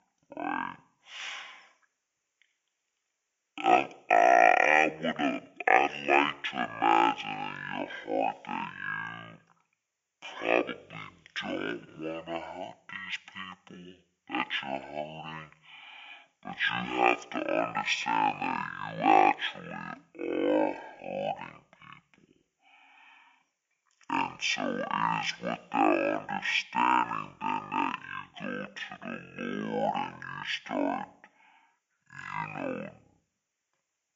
right? I, I would, have, I'd like to imagine in your heart that you probably don't want to hurt these people that you're hurting, but you have to understand that you actually are hurting people, and so it is with that understanding then that you go to the Lord and you start, you know,